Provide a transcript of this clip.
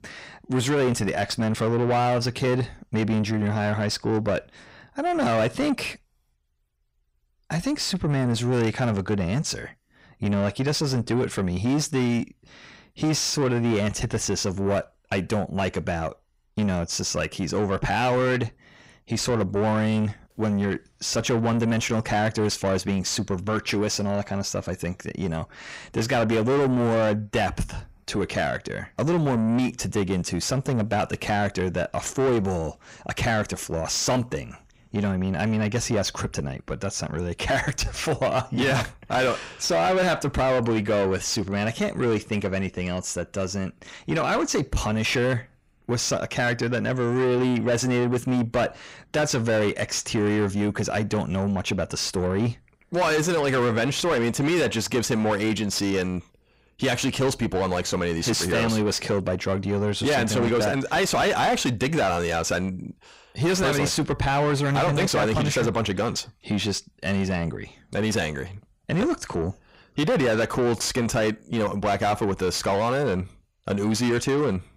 was really into the X Men for a little while as a kid, maybe in junior high or high school. But I don't know. I think, I think Superman is really kind of a good answer. You know, like he just doesn't do it for me. He's the He's sort of the antithesis of what I don't like about, you know, it's just like he's overpowered. He's sort of boring when you're such a one dimensional character, as far as being super virtuous and all that kind of stuff. I think that, you know, there's got to be a little more depth to a character, a little more meat to dig into, something about the character that a foible, a character flaw, something. You know what I mean? I mean, I guess he has kryptonite, but that's not really a character flaw. Yeah, know? I don't. So I would have to probably go with Superman. I can't really think of anything else that doesn't. You know, I would say Punisher was a character that never really resonated with me, but that's a very exterior view because I don't know much about the story. Well, isn't it like a revenge story? I mean, to me, that just gives him more agency, and he actually kills people, unlike so many of these. His superheroes. family was killed by drug dealers. Or yeah, something and so like he goes, that. and I so I I actually dig that on the outside. He doesn't Personally. have any superpowers or anything. I don't think like so. That, I think he just has street. a bunch of guns. He's just and he's angry and he's angry and that, he looked cool. He did. He had that cool skin tight, you know, black outfit with a skull on it and an Uzi or two. And